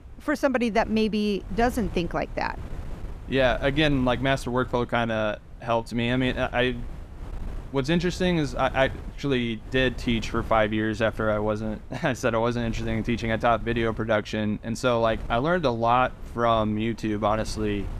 for somebody that maybe doesn't think like that. Yeah, again, like Master Workflow kind of helped me. I mean, I what's interesting is I actually did teach for five years after I wasn't, I said, I wasn't interested in teaching. I taught video production. And so like, I learned a lot from YouTube, honestly,